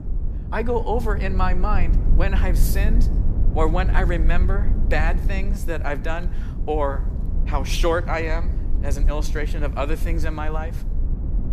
I go over in my mind when I've sinned or when I remember bad things that I've done or how short I am as an illustration of other things in my life